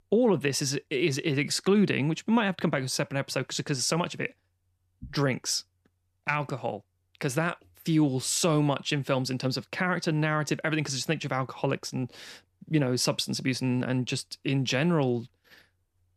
all of this is is is excluding which we might have to come back to a separate episode because so much of it drinks alcohol because that fuels so much in films in terms of character narrative everything because it's just the nature of alcoholics and you know substance abuse and and just in general